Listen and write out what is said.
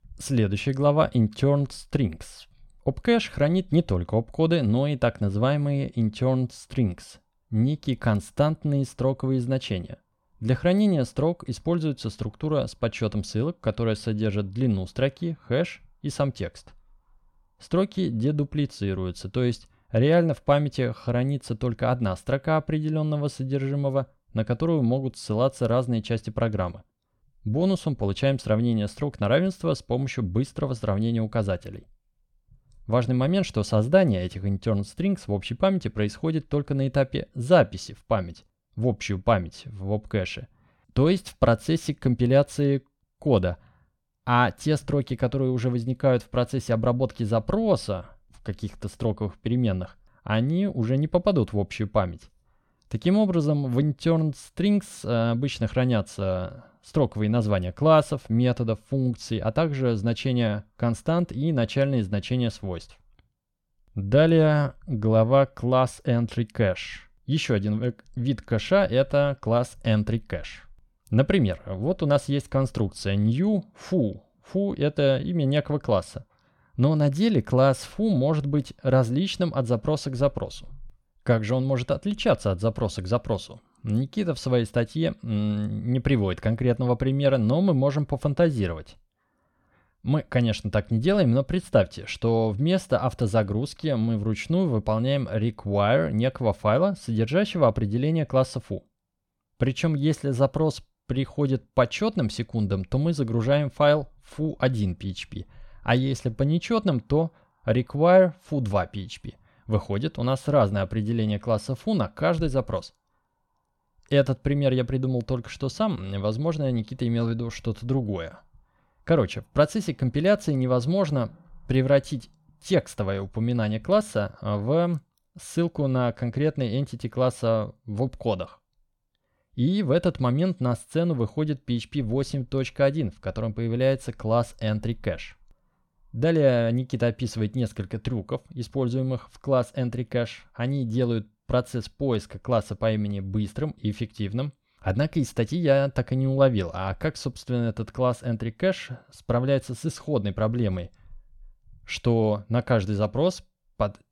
Следующая глава Interned Strings. Opcache хранит не только опкоды, но и так называемые Interned Strings, некие константные строковые значения. Для хранения строк используется структура с подсчетом ссылок, которая содержит длину строки, хэш и сам текст. Строки дедуплицируются, то есть реально в памяти хранится только одна строка определенного содержимого, на которую могут ссылаться разные части программы. Бонусом получаем сравнение строк на равенство с помощью быстрого сравнения указателей. Важный момент, что создание этих internal strings в общей памяти происходит только на этапе записи в память, в общую память в веб-кэше, то есть в процессе компиляции кода. А те строки, которые уже возникают в процессе обработки запроса в каких-то строковых переменных, они уже не попадут в общую память. Таким образом, в internal strings обычно хранятся строковые названия классов, методов, функций, а также значения констант и начальные значения свойств. Далее глава класс Entry Cache. Еще один вид кэша — это класс Entry Cache. Например, вот у нас есть конструкция new foo. Foo — это имя некого класса. Но на деле класс foo может быть различным от запроса к запросу. Как же он может отличаться от запроса к запросу? Никита в своей статье не приводит конкретного примера, но мы можем пофантазировать. Мы, конечно, так не делаем, но представьте, что вместо автозагрузки мы вручную выполняем require некого файла, содержащего определение класса Fu. Причем, если запрос приходит по четным секундам, то мы загружаем файл fu1.php, а если по нечетным, то require fu2.php. Выходит, у нас разное определение класса Fu на каждый запрос. Этот пример я придумал только что сам, возможно, Никита имел в виду что-то другое. Короче, в процессе компиляции невозможно превратить текстовое упоминание класса в ссылку на конкретный entity класса в обкодах. И в этот момент на сцену выходит PHP 8.1, в котором появляется класс Entry Cache. Далее Никита описывает несколько трюков, используемых в класс Entry Cache. Они делают процесс поиска класса по имени быстрым и эффективным. Однако из статьи я так и не уловил. А как, собственно, этот класс Entry Cache справляется с исходной проблемой, что на каждый запрос под